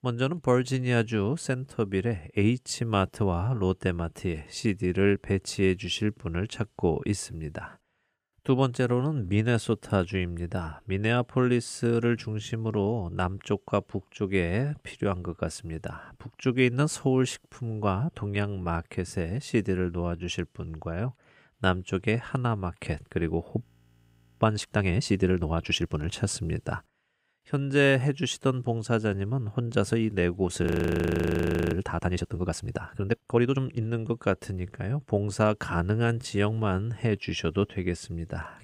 먼저는 버지니아주 센터빌의 H 마트와 롯데마트에 CD를 배치해주실 분을 찾고 있습니다. 두 번째로는 미네소타주입니다. 미네아폴리스를 중심으로 남쪽과 북쪽에 필요한 것 같습니다. 북쪽에 있는 서울 식품과 동양 마켓에 cd를 놓아주실 분과요. 남쪽의 하나마켓 그리고 호반 식당에 cd를 놓아주실 분을 찾습니다. 현재 해주시던 봉사자님은 혼자서 이네 곳을 다 다니셨던 것 같습니다. 그런데 거리도 좀 있는 것 같으니까요. 봉사 가능한 지역만 해주셔도 되겠습니다.